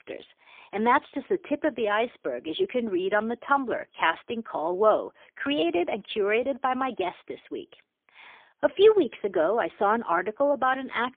And that's just the tip of the iceberg, as you can read on the Tumblr casting call woe, created and curated by my guest this week. A few weeks ago, I saw an article about an